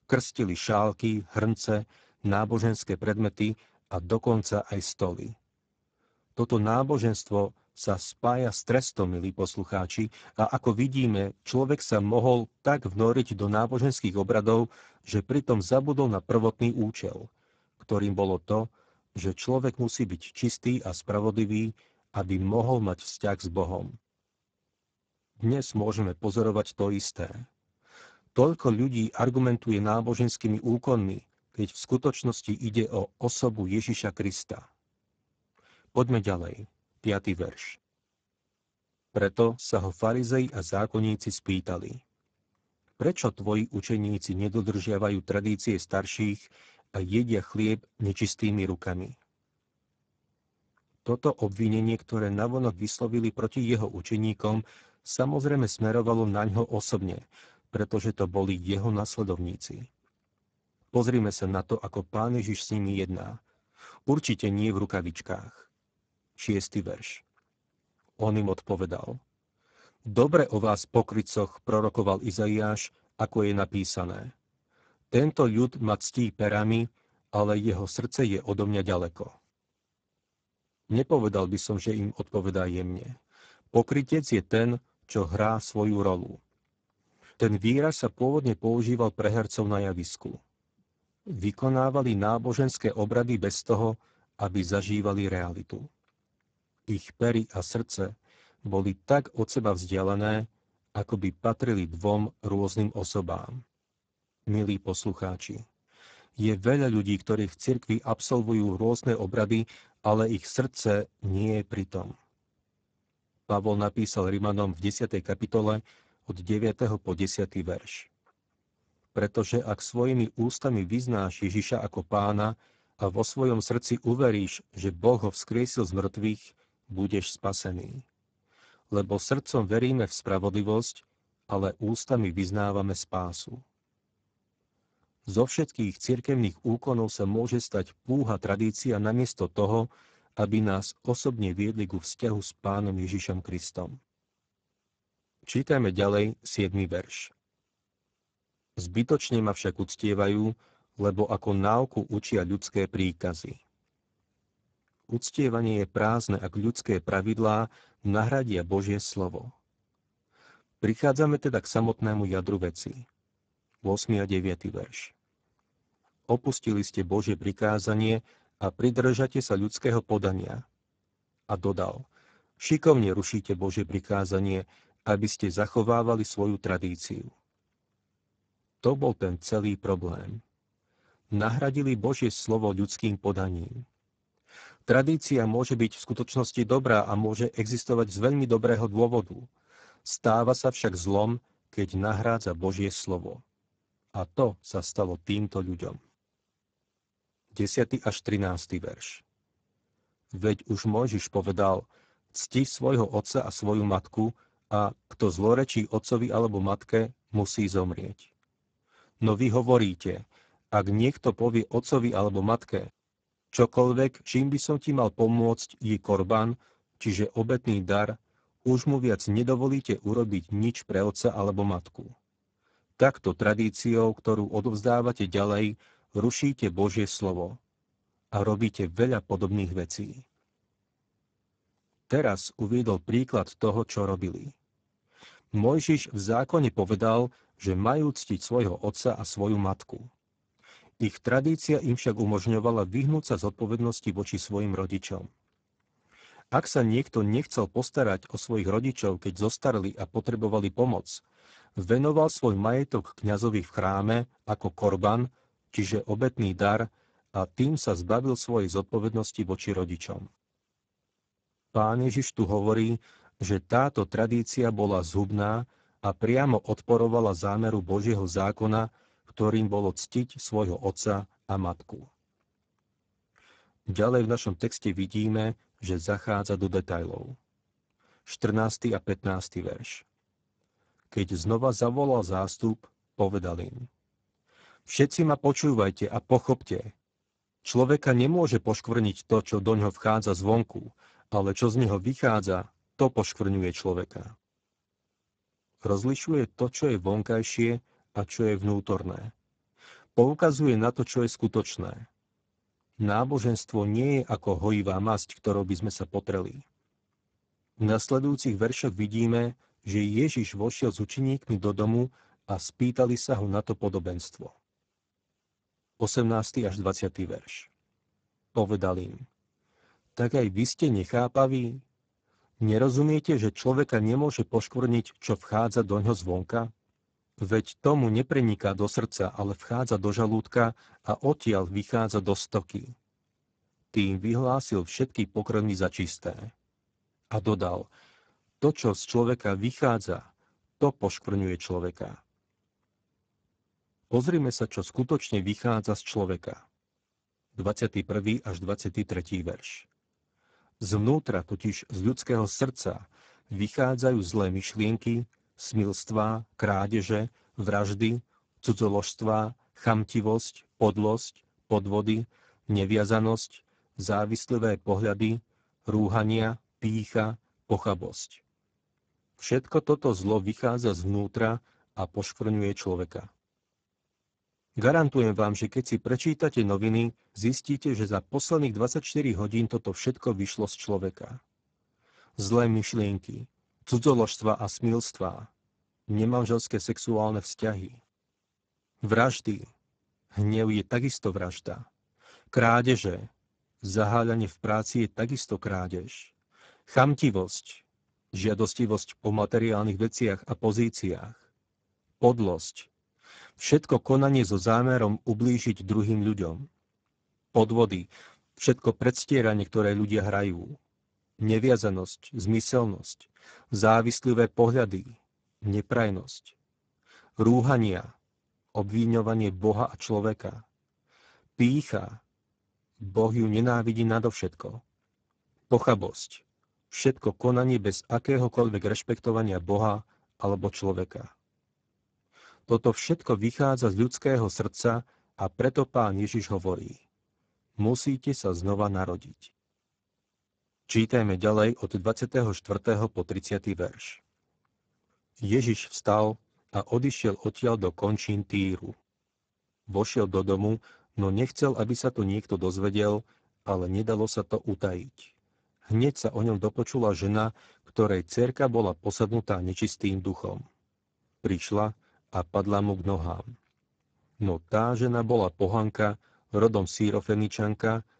Krstili šálky, hrnce, náboženské predmety a dokonca aj stoly. Toto náboženstvo sa spája s trestom, milí poslucháči, a ako vidíme, človek sa mohol tak vnoriť do náboženských obradov, že pritom zabudol na prvotný účel, ktorým bolo to, že človek musí byť čistý a spravodlivý, aby mohol mať vzťah s Bohom. Dnes môžeme pozorovať to isté. Toľko ľudí argumentuje náboženskými úkonmi, keď v skutočnosti ide o osobu Ježiša Krista. Poďme ďalej. 5. verš. Preto sa ho farizeji a zákonníci spýtali: Prečo tvoji učeníci nedodržiavajú tradície starších a jedia chlieb nečistými rukami? Toto obvinenie, ktoré navonok vyslovili proti jeho učeníkom, samozrejme smerovalo na neho osobne, pretože to boli jeho nasledovníci. Pozrime sa na to, ako pán Ježiš s nimi jedná. Určite nie v rukavičkách. 6. verš. On im odpovedal. Dobre o vás pokrycoch prorokoval Izaiáš, ako je napísané. Tento ľud ma ctí perami, ale jeho srdce je odo mňa ďaleko. Nepovedal by som, že im odpovedá jemne. Pokrytec je ten, čo hrá svoju rolu. Ten víra sa pôvodne používal pre hercov na javisku. Vykonávali náboženské obrady bez toho, aby zažívali realitu ich pery a srdce boli tak od seba vzdialené, ako by patrili dvom rôznym osobám. Milí poslucháči, je veľa ľudí, ktorí v cirkvi absolvujú rôzne obrady, ale ich srdce nie je pritom. Pavol napísal Rimanom v 10. kapitole od 9. po 10. verš. Pretože ak svojimi ústami vyznáš Ježiša ako pána a vo svojom srdci uveríš, že Boh ho vzkriesil z mŕtvych, budeš spasený. Lebo srdcom veríme v spravodlivosť, ale ústami vyznávame spásu. Zo všetkých cirkevných úkonov sa môže stať púha tradícia namiesto toho, aby nás osobne viedli ku vzťahu s pánom Ježišom Kristom. Čítame ďalej 7. verš. Zbytočne ma však uctievajú, lebo ako náuku učia ľudské príkazy uctievanie je prázdne, ak ľudské pravidlá nahradia Božie slovo. Prichádzame teda k samotnému jadru veci. 8. a 9. verš. Opustili ste Božie prikázanie a pridržate sa ľudského podania. A dodal, šikovne rušíte Božie prikázanie, aby ste zachovávali svoju tradíciu. To bol ten celý problém. Nahradili Božie slovo ľudským podaním. Tradícia môže byť v skutočnosti dobrá a môže existovať z veľmi dobrého dôvodu. Stáva sa však zlom, keď nahrádza Božie Slovo. A to sa stalo týmto ľuďom. 10. až 13. verš Veď už Mojžiš povedal: cti svojho oca a svoju matku, a kto zlorečí ocovi alebo matke, musí zomrieť. No vy hovoríte: ak niekto povie ocovi alebo matke, Čokoľvek, čím by som ti mal pomôcť, je korban, čiže obetný dar, už mu viac nedovolíte urobiť nič pre oca alebo matku. Takto tradíciou, ktorú odovzdávate ďalej, rušíte Božie slovo. A robíte veľa podobných vecí. Teraz uviedol príklad toho, čo robili. Mojžiš v zákone povedal, že majú ctiť svojho oca a svoju matku. Ich tradícia im však umožňovala vyhnúť sa zodpovednosti voči svojim rodičom. Ak sa niekto nechcel postarať o svojich rodičov, keď zostarli a potrebovali pomoc, venoval svoj majetok kňazovi v chráme ako korban, čiže obetný dar, a tým sa zbavil svojej zodpovednosti voči rodičom. Pán Ježiš tu hovorí, že táto tradícia bola zhubná a priamo odporovala zámeru Božieho zákona, ktorým bolo ctiť svojho otca a matku. Ďalej v našom texte vidíme, že zachádza do detajlov. 14. a 15. verš Keď znova zavolal zástup, povedal im Všetci ma počúvajte a pochopte. Človeka nemôže poškvrniť to, čo do ňoho vchádza zvonku, ale čo z neho vychádza, to poškvrňuje človeka. Rozlišuje to, čo je vonkajšie, a čo je vnútorné. Poukazuje na to, čo je skutočné. Náboženstvo nie je ako hojivá masť, ktorou by sme sa potreli. V nasledujúcich veršoch vidíme, že Ježiš vošiel s učeníkmi do domu a spýtali sa ho na to podobenstvo. 18. až 20. verš Povedal im, tak aj vy ste nechápaví? Nerozumiete, že človeka nemôže poškvrniť, čo vchádza doňho zvonka, Veď tomu nepreniká do srdca, ale vchádza do žalúdka a odtiaľ vychádza do stoky. Tým vyhlásil všetky pokrmy za čisté. A dodal, to, čo z človeka vychádza, to poškvrňuje človeka. Pozrime sa, čo skutočne vychádza z človeka. 21. až 23. verš. Zvnútra, totiž z ľudského srdca, vychádzajú zlé myšlienky, smilstva, krádeže, vraždy, cudzoložstvá, chamtivosť, podlosť, podvody, neviazanosť, závislivé pohľady, rúhania, pícha, pochabosť. Všetko toto zlo vychádza zvnútra a poškvrňuje človeka. Garantujem vám, že keď si prečítate noviny, zistíte, že za posledných 24 hodín toto všetko vyšlo z človeka. Zlé myšlienky, Cudzoložstva a smilstva, nemanželské sexuálne vzťahy, vraždy, hnev je takisto vražda, krádeže, zaháľanie v práci je takisto krádež, chamtivosť, žiadostivosť po materiálnych veciach a pozíciách, podlosť, všetko konanie so zámerom ublížiť druhým ľuďom, podvody, všetko predstieranie, ktoré ľudia hrajú neviazanosť, zmyselnosť, závislivé pohľady, neprajnosť, rúhania, obvíňovanie Boha a človeka, pícha, Boh ju nenávidí nadovšetko, pochabosť, všetko konanie bez akéhokoľvek rešpektovania Boha alebo človeka. Toto všetko vychádza z ľudského srdca a preto pán Ježiš hovorí, musíte sa znova narodiť. Čítajme ďalej od 24. po 30. verš. Ježiš vstal a odišiel odtiaľ do končín týru. Vošiel do domu, no nechcel, aby sa to niekto dozvedel, ale nedalo sa to utajiť. Hneď sa o ňom dopočula žena, ktorej cerka bola posadnutá nečistým duchom. Prišla a padla mu k nohám. No tá žena bola pohanka, rodom sírofeničanka,